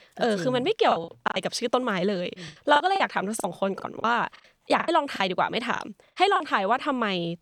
เออคือมันไม่เกี่ยวอะไรกับชื่อต้นไม้เลยเราก็เลยอยากถามทั้งสองคนก่อนว่าอยากให้ลองถ่ายดีกว่าไม่ถามให้ลองถ่ายว่าทําไม